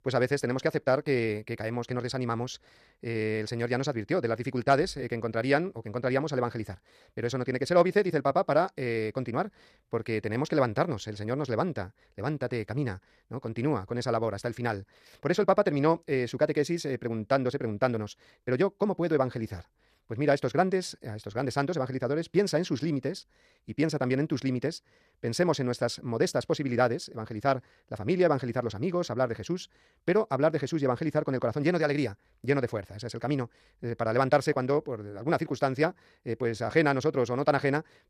pues a veces tenemos que aceptar que, que caemos, que nos desanimamos. Eh, el Señor ya nos advirtió de las dificultades eh, que encontrarían o que encontraríamos al evangelizar. Pero eso no tiene que ser Óbice, dice el Papa, para eh, continuar, porque tenemos que levantarnos, el Señor nos levanta, levántate, camina, ¿no? Continúa con esa labor hasta el final. Por eso el Papa terminó eh, su catequesis eh, preguntándose, preguntándonos, ¿pero yo cómo puedo evangelizar? Pues mira, a estos grandes, a estos grandes santos, evangelizadores, piensa en sus límites y piensa también en tus límites. Pensemos en nuestras modestas posibilidades, evangelizar la familia, evangelizar los amigos, hablar de Jesús, pero hablar de Jesús y evangelizar con el corazón lleno de alegría, lleno de fuerza. Ese es el camino eh, para levantarse cuando por alguna circunstancia, eh, pues ajena a nosotros o no tan ajena,